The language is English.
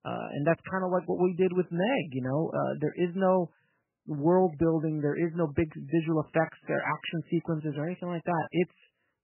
and that's kind of like what we did with Meg. You know, uh, there is no world building, there is no big visual effects or action sequences or anything like that. It's